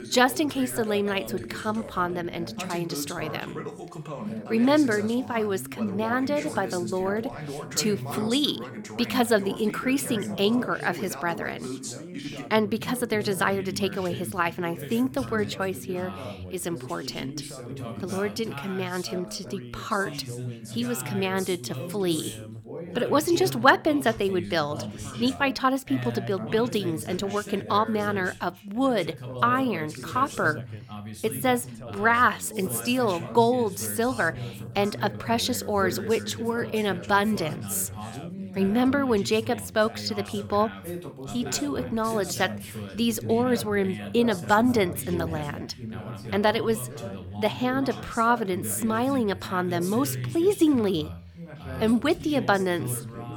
Just in case the Lamanites would come upon them and to try and destroy them. Remember, Nephi was commanded by the Lord to flee because of the increasing anger of his brethren and because of their desire to take away his life. And I think the word choice here is important. The Lord didn't command him to depart, he was commanded to flee. But it wasn't just weapons that they would build, Nephi taught his people to build buildings and to work in all manner of wood. Iron, copper, it says, brass and steel, gold, silver, and of precious ores, which were in abundance. Remember when Jacob spoke to the people, he too acknowledged that these ores were in in abundance in the land, and that it was the hand of providence smiling upon them most pleasingly. And with the abundance,